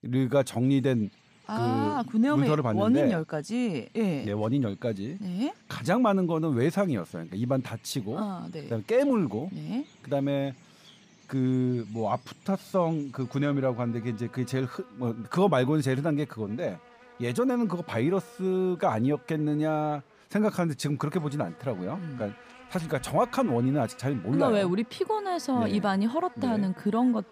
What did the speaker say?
네. 정리된 아, 그 문서를 구내염의 봤는데 원인 열 가지. 예 원인 열 가지. 네. 가장 많은 거는 외상이었어요. 그러니까 입안 다치고, 아, 네. 그다음에 깨물고, 네. 그다음에 그뭐 아프타성 그 구내염이라고 하는데 그게 이제 그 제일 흐, 뭐 그거 말고는 제일 흔한 게 그건데 예전에는 그거 바이러스가 아니었겠느냐 생각하는데 지금 그렇게 보진 않더라고요. 음. 사실까 정확한 원인은 아직 잘 몰라요. 그러니까 왜 우리 피곤해서 네. 입안이 헐었다 하는 네. 그런